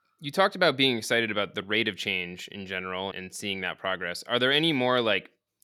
you talked about being excited about the rate of change in general and seeing that progress are there any more like